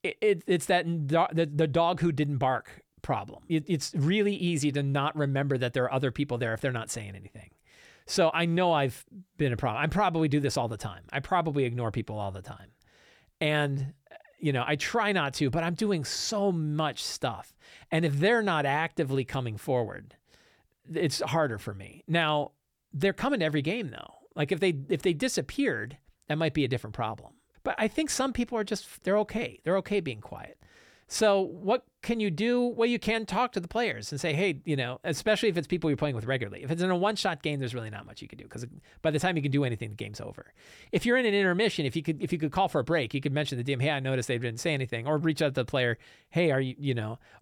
It, it, it's that dog, the, the dog who didn't bark problem. It, it's really easy to not remember that there are other people there if they're not saying anything. So I know I've been a problem. I probably do this all the time. I probably ignore people all the time. And, you know, I try not to, but I'm doing so much stuff. And if they're not actively coming forward, it's harder for me. Now, they're coming to every game, though. Like if they, if they disappeared, that might be a different problem. But I think some people are just, they're okay. They're okay being quiet. So, what can you do? Well, you can talk to the players and say, hey, you know, especially if it's people you're playing with regularly. If it's in a one shot game, there's really not much you can do because by the time you can do anything, the game's over. If you're in an intermission, if you could if you could call for a break, you could mention to the DM, hey, I noticed they didn't say anything, or reach out to the player, hey, are you, you know,